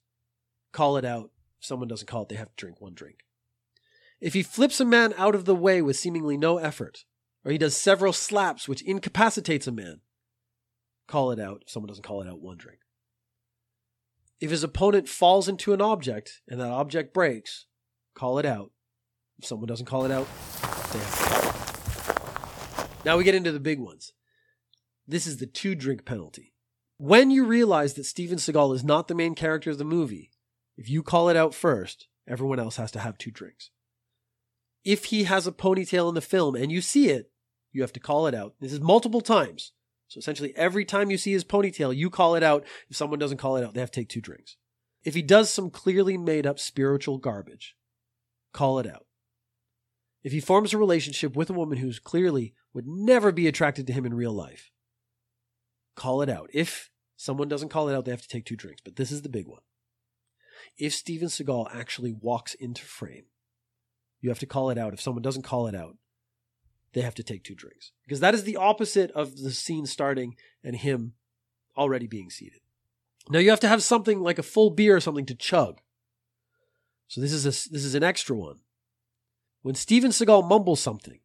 call it out. Someone doesn't call it. They have to drink one drink. If he flips a man out of the way with seemingly no effort or he does several slaps, which incapacitates a man, call it out. Someone doesn't call it out. One drink. If his opponent falls into an object and that object breaks, call it out if someone doesn't call it out, they have to drink. now we get into the big ones. this is the two drink penalty. when you realize that steven seagal is not the main character of the movie, if you call it out first, everyone else has to have two drinks. if he has a ponytail in the film and you see it, you have to call it out. this is multiple times. so essentially every time you see his ponytail, you call it out. if someone doesn't call it out, they have to take two drinks. if he does some clearly made-up spiritual garbage, call it out. If he forms a relationship with a woman who's clearly would never be attracted to him in real life, call it out. If someone doesn't call it out, they have to take two drinks. But this is the big one. If Steven Seagal actually walks into frame, you have to call it out. If someone doesn't call it out, they have to take two drinks because that is the opposite of the scene starting and him already being seated. Now you have to have something like a full beer or something to chug. So this is a, this is an extra one. When Steven Seagal mumbles something,